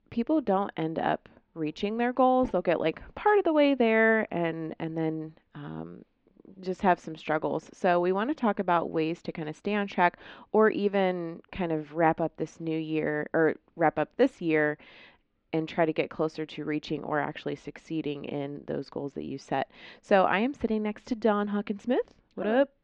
people don't end up reaching their goals they'll get like part of the way there and and then um just have some struggles. So we want to talk about ways to kind of stay on track or even kind of wrap up this new year or wrap up this year and try to get closer to reaching or actually succeeding in those goals that you set. So I am sitting next to Don Hawkins Smith. What